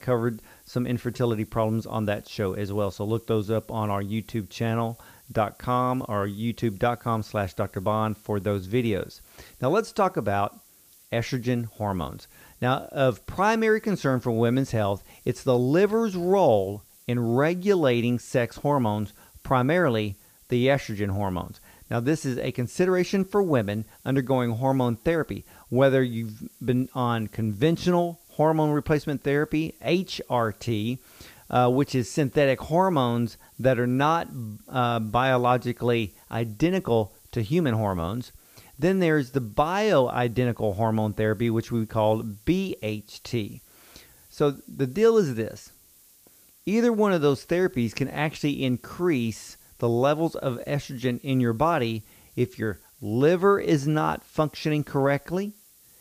covered some infertility problems on that show as well. So look those up on our YouTube channel.com or YouTube.com/slash Dr. Bond for those videos. Now let's talk about. Estrogen hormones. Now, of primary concern for women's health, it's the liver's role in regulating sex hormones, primarily the estrogen hormones. Now, this is a consideration for women undergoing hormone therapy, whether you've been on conventional hormone replacement therapy, HRT, uh, which is synthetic hormones that are not uh, biologically identical to human hormones. Then there's the bio identical hormone therapy, which we call BHT. So the deal is this either one of those therapies can actually increase the levels of estrogen in your body if your liver is not functioning correctly,